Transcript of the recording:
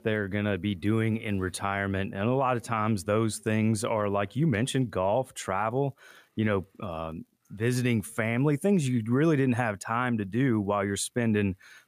they're going to be doing in retirement. And a lot of times, those things are like you mentioned, golf, travel, you know. Um, visiting family things you really didn't have time to do while you're spending